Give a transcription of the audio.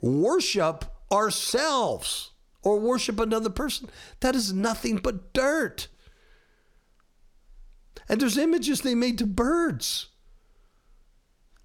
worship ourselves or worship another person. That is nothing but dirt. And there's images they made to birds.